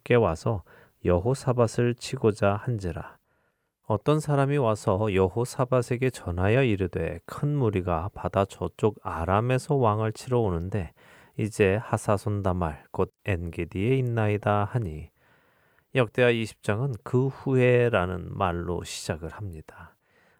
와서 여호사밧을 치고자 한지라. 어떤 사람이 와서 여호사밧에게 전하여 이르되 큰 무리가 바다 저쪽 아람에서 왕을 치러 오는데 이제 하사손다말 곧 엔게디에 있나이다 하니. 역대하 20장은 그 후에라는 말로 시작을 합니다.